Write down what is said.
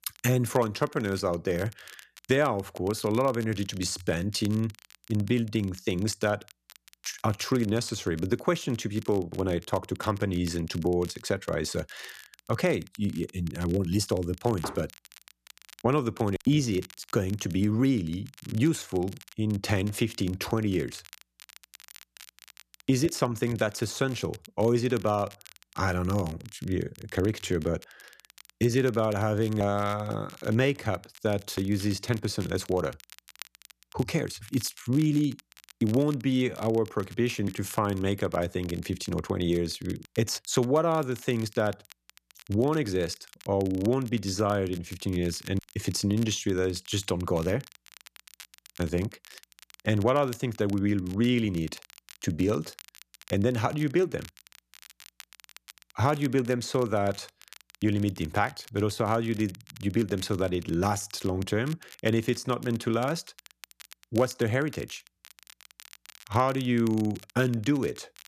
And for entrepreneurs out there, there are, of course, a lot of energy to be spent in, in building things that are truly necessary but the question to people when i talk to companies and to boards etc is uh, okay you, and i won't list all the points but one of the points is it going to be really useful in 10 15 20 years is it something that's essential or is it about i don't know it be a caricature but is it about having uh, a makeup that uses 10% less water who cares it's really it won't be our preoccupation to find makeup. I think in fifteen or twenty years, it's so. What are the things that won't exist or won't be desired in fifteen years? And if it's an industry that is just don't go there, I think. And what are the things that we will really need to build? And then how do you build them? How do you build them so that you limit the impact, but also how do you de- you build them so that it lasts long term? And if it's not meant to last, what's the heritage? How do you undo it?